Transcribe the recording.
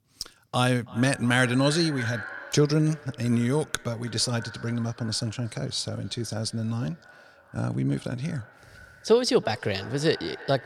I met and married an Aussie. We had children in New York, but we decided to bring them up on the Sunshine Coast. So in 2009, uh, we moved out here. So, what was your background? Was it like